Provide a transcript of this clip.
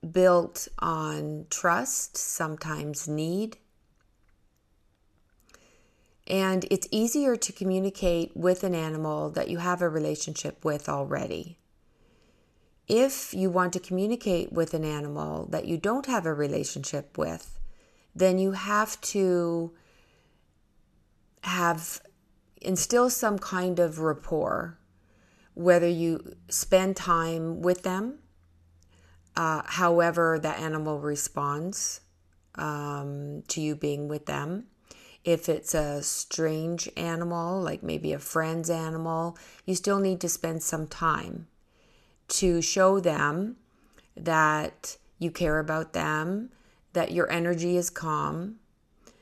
built on trust, sometimes, need and it's easier to communicate with an animal that you have a relationship with already if you want to communicate with an animal that you don't have a relationship with then you have to have instill some kind of rapport whether you spend time with them uh, however the animal responds um, to you being with them if it's a strange animal, like maybe a friend's animal, you still need to spend some time to show them that you care about them, that your energy is calm,